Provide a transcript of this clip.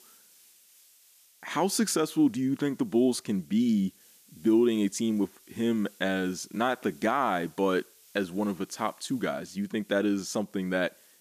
How successful do you think the Bulls can be building a team with him as not the guy, but as one of the top two guys you think that is something that